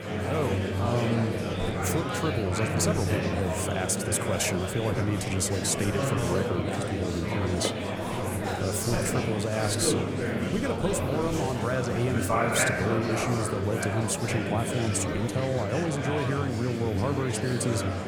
Oh. Um. Flip triples. I th- several people have asked this question. I feel like I need to just like state it for the record because people have been curious. Uh, Flip triples asks, "Could we get a post mortem on Brad's AM5 stability issues that led to him switching platforms to Intel?" I always enjoy hearing real world hardware experiences